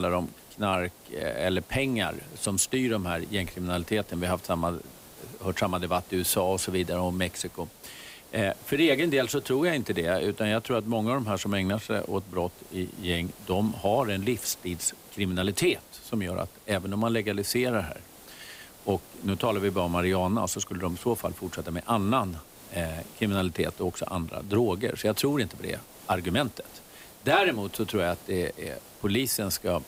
om knark eller pengar som styr de här gängkriminaliteten. Vi har haft samma, hört samma debatt i USA och så vidare om Mexiko. För egen del så tror jag inte det. Utan jag tror att många av de här som ägnar sig åt brott i gäng, de har en livstidskriminalitet som gör att även om man legaliserar här och nu talar vi bara om Mariana så skulle de i så fall fortsätta med annan kriminalitet och också andra droger. Så jag tror inte på det argumentet. Däremot så tror jag att det är, polisen ska